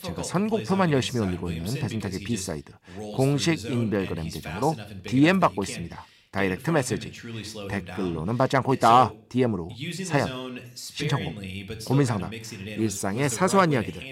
제가 선곡표만 열심히 올리고 있는 배승탁의 비사이드 공식 인별그램 계정으로 DM 받고 있습니다. 다이렉트 메시지 댓글로는 받지 않고 있다. DM으로 사연, 신청곡, 고민상담 일상의 사소한 이야기들